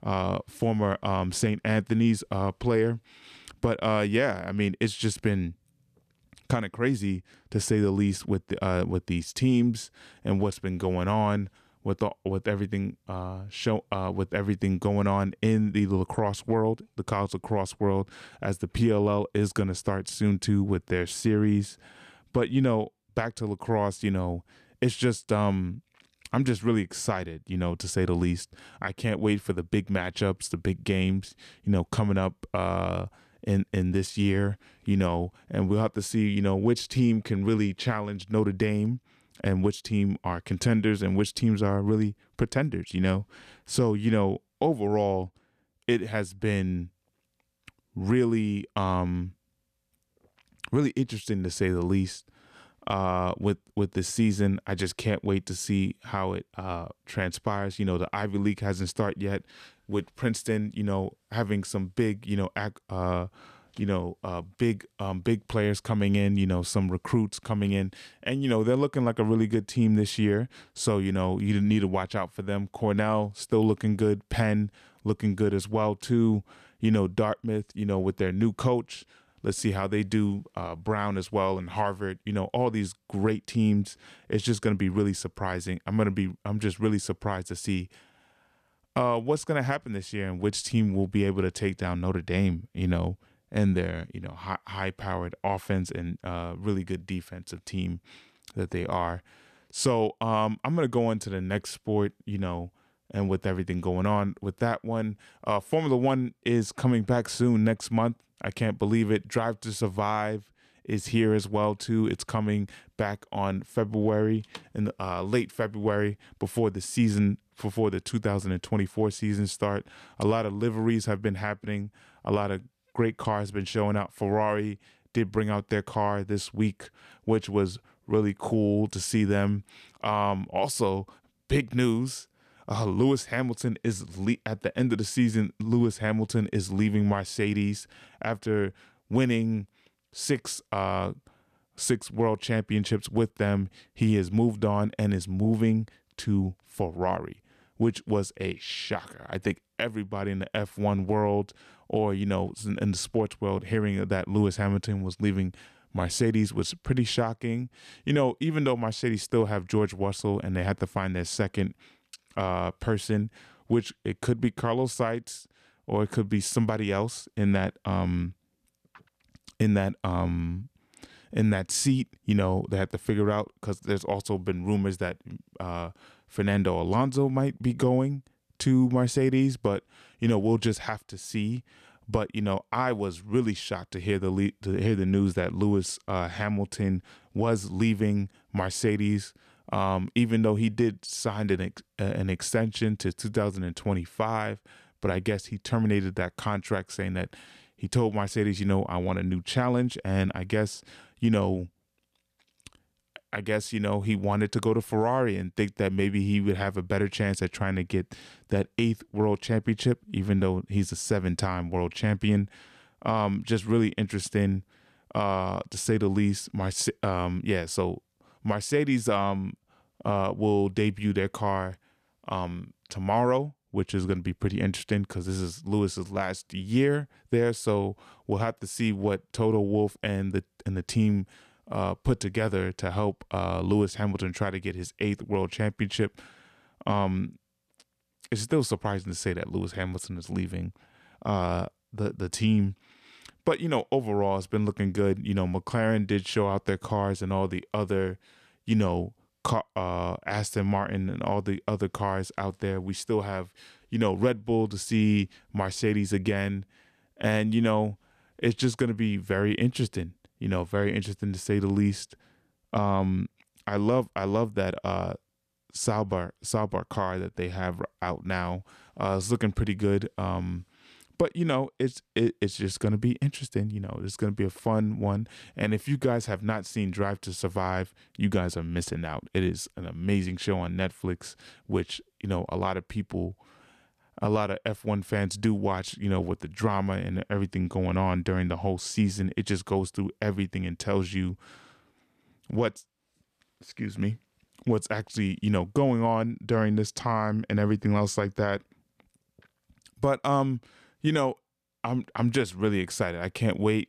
Uh, former um, Saint Anthony's uh, player, but uh, yeah, I mean, it's just been kind of crazy to say the least with, the, uh, with these teams and what's been going on with, all, with everything, uh, show, uh, with everything going on in the lacrosse world, the college lacrosse world as the PLL is going to start soon too with their series. But, you know, back to lacrosse, you know, it's just, um, I'm just really excited, you know, to say the least, I can't wait for the big matchups, the big games, you know, coming up, uh, in, in this year you know and we'll have to see you know which team can really challenge notre dame and which team are contenders and which teams are really pretenders you know so you know overall it has been really um really interesting to say the least uh, with with this season, I just can't wait to see how it uh, transpires. You know, the Ivy League hasn't started yet. With Princeton, you know, having some big, you know, ac- uh, you know, uh, big um, big players coming in. You know, some recruits coming in, and you know, they're looking like a really good team this year. So you know, you need to watch out for them. Cornell still looking good. Penn looking good as well too. You know, Dartmouth, you know, with their new coach. Let's see how they do. Uh, Brown as well and Harvard, you know, all these great teams. It's just going to be really surprising. I'm going to be, I'm just really surprised to see uh, what's going to happen this year and which team will be able to take down Notre Dame, you know, and their, you know, high powered offense and uh, really good defensive team that they are. So um, I'm going go to go into the next sport, you know and with everything going on with that one uh, formula one is coming back soon next month i can't believe it drive to survive is here as well too it's coming back on february and uh, late february before the season before the 2024 season start a lot of liveries have been happening a lot of great cars have been showing up ferrari did bring out their car this week which was really cool to see them um, also big news uh, Lewis Hamilton is le- at the end of the season. Lewis Hamilton is leaving Mercedes after winning six uh, six world championships with them. He has moved on and is moving to Ferrari, which was a shocker. I think everybody in the F one world or you know in the sports world hearing that Lewis Hamilton was leaving Mercedes was pretty shocking. You know, even though Mercedes still have George Russell and they had to find their second uh person which it could be carlos seitz or it could be somebody else in that um in that um in that seat you know they have to figure out because there's also been rumors that uh fernando alonso might be going to mercedes but you know we'll just have to see but you know i was really shocked to hear the le- to hear the news that lewis uh hamilton was leaving mercedes um, even though he did sign an, ex- an extension to 2025, but I guess he terminated that contract saying that he told Mercedes, you know, I want a new challenge. And I guess, you know, I guess, you know, he wanted to go to Ferrari and think that maybe he would have a better chance at trying to get that eighth world championship, even though he's a seven time world champion. Um, just really interesting, uh, to say the least. My, Marse- um, yeah, so Mercedes, um, uh will debut their car um tomorrow, which is gonna be pretty interesting because this is Lewis's last year there. So we'll have to see what Toto Wolf and the and the team uh put together to help uh Lewis Hamilton try to get his eighth world championship. Um it's still surprising to say that Lewis Hamilton is leaving uh the the team. But you know, overall it's been looking good. You know, McLaren did show out their cars and all the other, you know, uh aston martin and all the other cars out there we still have you know red bull to see mercedes again and you know it's just gonna be very interesting you know very interesting to say the least um i love i love that uh sauber sauber car that they have out now uh it's looking pretty good um but you know, it's it's just gonna be interesting. You know, it's gonna be a fun one. And if you guys have not seen Drive to Survive, you guys are missing out. It is an amazing show on Netflix, which you know a lot of people, a lot of F one fans do watch. You know, with the drama and everything going on during the whole season, it just goes through everything and tells you what's excuse me, what's actually you know going on during this time and everything else like that. But um. You know, I'm I'm just really excited. I can't wait